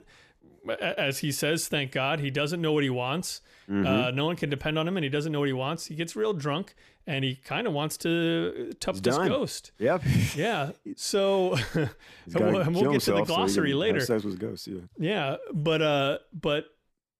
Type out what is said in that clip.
as he says, "Thank God, he doesn't know what he wants. Mm-hmm. Uh, no one can depend on him, and he doesn't know what he wants. He gets real drunk, and he kind of wants to tough this done. ghost. Yep, yeah. so, <He's gotta laughs> we'll get to the glossary so he later. He says it was a ghost, yeah. yeah, but uh, but